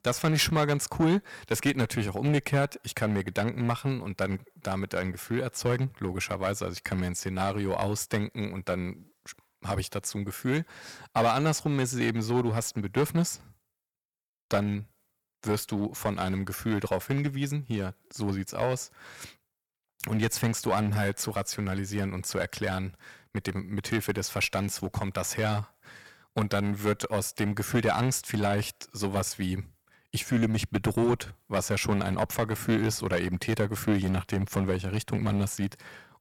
Das fand ich schon mal ganz cool. Das geht natürlich auch umgekehrt. Ich kann mir Gedanken machen und dann damit ein Gefühl erzeugen. Logischerweise, also ich kann mir ein Szenario ausdenken und dann sch- habe ich dazu ein Gefühl. Aber andersrum ist es eben so, du hast ein Bedürfnis, dann wirst du von einem Gefühl darauf hingewiesen. Hier, so sieht's aus. Und jetzt fängst du an, halt zu rationalisieren und zu erklären, mit, dem, mit Hilfe des Verstands, wo kommt das her. Und dann wird aus dem Gefühl der Angst vielleicht sowas wie, ich fühle mich bedroht, was ja schon ein Opfergefühl ist oder eben Tätergefühl, je nachdem, von welcher Richtung man das sieht.